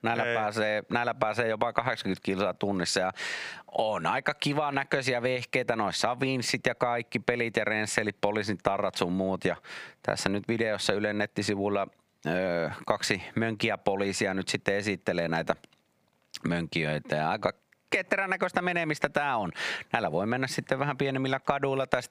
Näillä, pääsee, näillä pääsee jopa 80 kilsaa tunnissa ja on aika kiva näköisiä vehkeitä, noin Savinsit ja kaikki pelit ja renselit, poliisin tarrat sun muut. Ja tässä nyt videossa Ylen nettisivuilla ö, kaksi mönkiä poliisia nyt sitten esittelee näitä mönkijöitä. Ja aika ketterän näköistä menemistä tämä on. Näillä voi mennä sitten vähän pienemmillä kaduilla tai